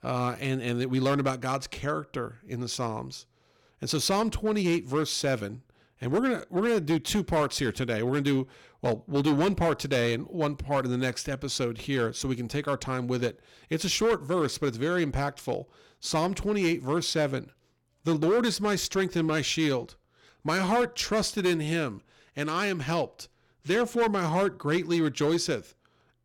uh, and and that we learn about God's character in the Psalms. And so, Psalm twenty-eight, verse seven. And we're going to we're going to do two parts here today. We're going to do well, we'll do one part today and one part in the next episode here so we can take our time with it. It's a short verse but it's very impactful. Psalm 28 verse 7. The Lord is my strength and my shield. My heart trusted in him and I am helped. Therefore my heart greatly rejoiceth